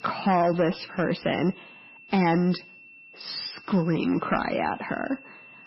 call this person and scream cry at her.